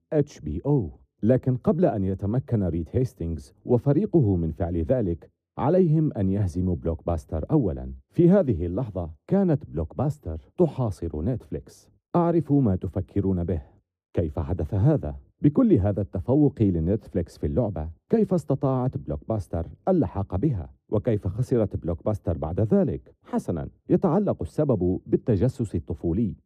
إتش بي لكن قبل أن يتمكن ريت هيستينغز وفريقه من فعل ذلك، عليهم ان يهزموا بلوك باستر اولا. في هذه اللحظه كانت بلوك باستر تحاصر نتفليكس. اعرف ما تفكرون به. كيف حدث هذا؟ بكل هذا التفوق لنتفليكس في اللعبه، كيف استطاعت بلوك باستر اللحاق بها؟ وكيف خسرت بلوك باستر بعد ذلك؟ حسنا، يتعلق السبب بالتجسس الطفولي